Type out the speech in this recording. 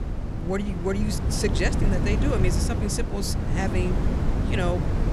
what are, you, what are you suggesting that they do? I mean, is it something simple as having, you know,